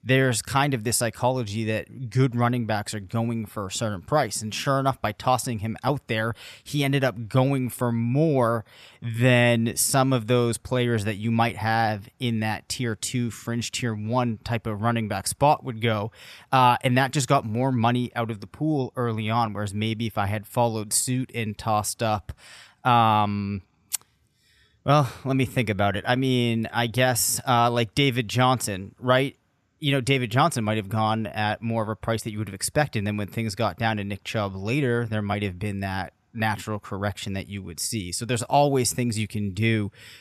there's kind of this psychology that good running backs are going for a certain price. And sure enough, by tossing him out there, he ended up going for more than some of those players that you might have in that tier two, fringe tier one type of running back spot would go. Uh, and that just got more money out of the pool early on. Whereas maybe if I had followed suit and tossed up, um, well, let me think about it. I mean, I guess uh, like David Johnson, right? you know david johnson might have gone at more of a price that you would have expected and then when things got down to nick chubb later there might have been that natural correction that you would see so there's always things you can do